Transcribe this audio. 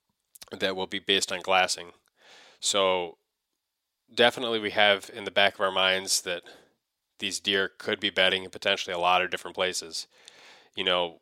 that will be based on glassing. So definitely we have in the back of our minds that these deer could be bedding in potentially a lot of different places. You know,